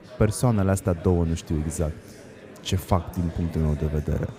persoanele astea două nu știu exact ce fac din punctul meu de vedere.